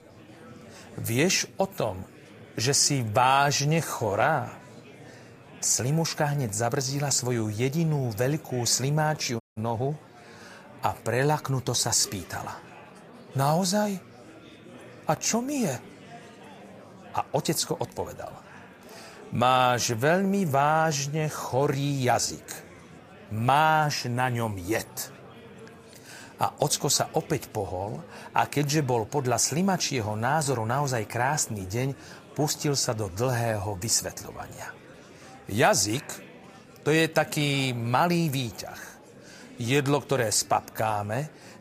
vieš o tom, že si vážne chorá? Slimuška hneď zabrzdila svoju jedinú veľkú slimáčiu nohu a prelaknuto sa spýtala. Naozaj? A čo mi je? A otecko odpovedal. Máš veľmi vážne chorý jazyk. Máš na ňom jed. A ocko sa opäť pohol a keďže bol podľa slimačieho názoru naozaj krásny deň, pustil sa do dlhého vysvetľovania. Jazyk to je taký malý výťah. Jedlo, ktoré spapkáme,